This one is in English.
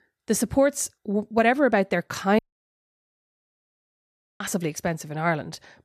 The supports, whatever about, they're kind massively expensive in Ireland.